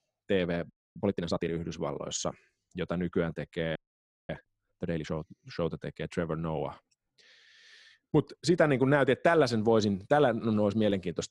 TV-poliittinen satiiri Yhdysvalloissa, jota nykyään tekee The Daily Show, show, show tekee Trevor Noah. Mutta sitä niin näytti, että voisin, tällainen olisi